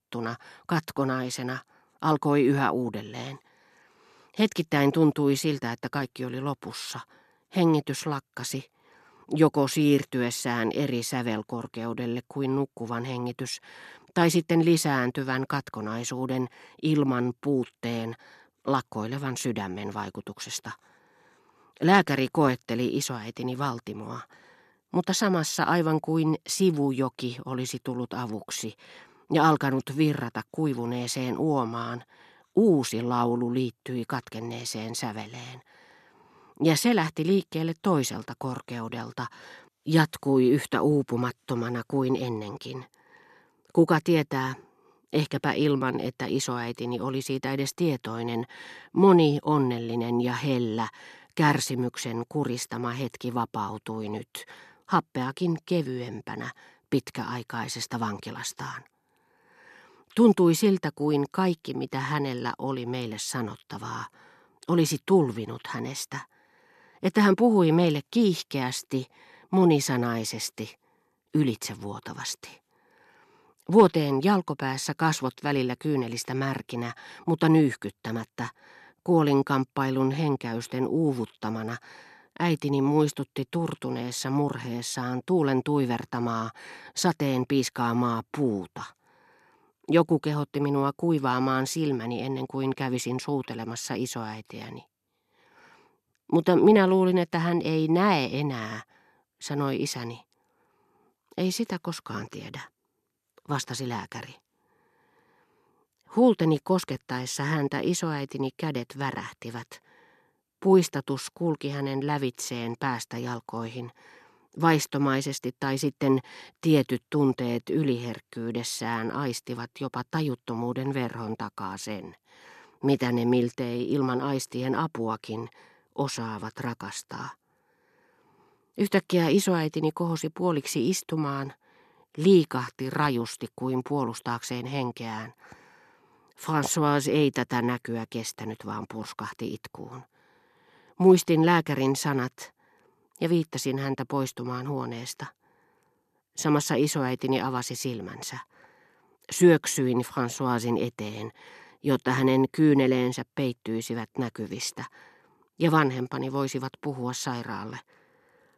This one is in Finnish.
katkonaisena, alkoi yhä uudelleen. Hetkittäin tuntui siltä, että kaikki oli lopussa. Hengitys lakkasi, joko siirtyessään eri sävelkorkeudelle kuin nukkuvan hengitys, tai sitten lisääntyvän katkonaisuuden ilman puutteen lakkoilevan sydämen vaikutuksesta. Lääkäri koetteli isoäitini valtimoa, mutta samassa aivan kuin sivujoki olisi tullut avuksi ja alkanut virrata kuivuneeseen uomaan, uusi laulu liittyi katkenneeseen säveleen. Ja se lähti liikkeelle toiselta korkeudelta, jatkui yhtä uupumattomana kuin ennenkin. Kuka tietää, ehkäpä ilman, että isoäitini oli siitä edes tietoinen, moni onnellinen ja hellä. Kärsimyksen kuristama hetki vapautui nyt happeakin kevyempänä pitkäaikaisesta vankilastaan. Tuntui siltä kuin kaikki mitä hänellä oli meille sanottavaa olisi tulvinut hänestä, että hän puhui meille kiihkeästi, monisanaisesti, ylitsevuotavasti. Vuoteen jalkopäässä kasvot välillä kyynelistä märkinä, mutta nyyhkyttämättä. Kuolinkampailun henkäysten uuvuttamana äitini muistutti turtuneessa murheessaan tuulen tuivertamaa sateen piiskaamaa puuta. Joku kehotti minua kuivaamaan silmäni ennen kuin kävisin suutelemassa isoäitiäni. Mutta minä luulin että hän ei näe enää, sanoi isäni. Ei sitä koskaan tiedä. vastasi lääkäri Huulteni koskettaessa häntä isoäitini kädet värähtivät. Puistatus kulki hänen lävitseen päästä jalkoihin. Vaistomaisesti tai sitten tietyt tunteet yliherkkyydessään aistivat jopa tajuttomuuden verhon takaa sen, mitä ne miltei ilman aistien apuakin osaavat rakastaa. Yhtäkkiä isoäitini kohosi puoliksi istumaan, liikahti rajusti kuin puolustaakseen henkeään. François ei tätä näkyä kestänyt, vaan purskahti itkuun. Muistin lääkärin sanat ja viittasin häntä poistumaan huoneesta. Samassa isoäitini avasi silmänsä. Syöksyin Françoisin eteen, jotta hänen kyyneleensä peittyisivät näkyvistä, ja vanhempani voisivat puhua sairaalle.